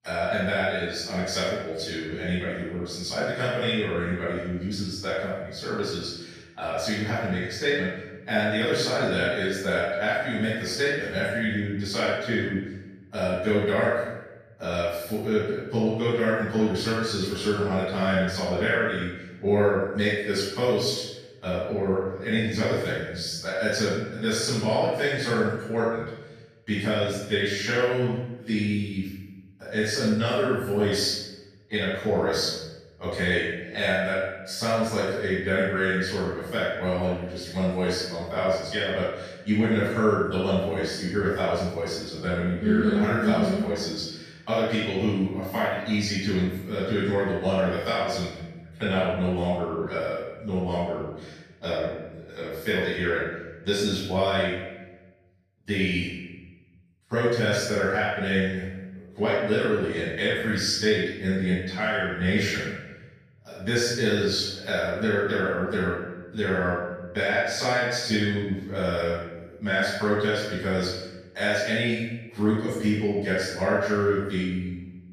and that is unacceptable to anybody who works inside the company or anybody who uses that company's services. Uh, so you have to make a statement. And the other side of that is that after you make the statement, after you decide to uh, go dark, uh, f- uh, pull, go dark and pull your services for a certain amount of time in solidarity, or make this post, uh, or any of these other things, it's a the symbolic things are important because they show the it's another voice in a chorus, okay, and that. Sounds like a denigrating sort of effect. Well, you're just one voice among thousands. Yeah, but you wouldn't have heard the one voice. You hear a thousand voices, and then when you hear a hundred thousand voices, other people who find it easy to uh, to ignore the one or the thousand can now no longer uh, no longer uh, uh, fail to hear it. This is why the protests that are happening, quite literally, in every state in the entire nation. This is uh, there. There are there are, there are bad sides to uh, mass protests because as any group of people gets larger, the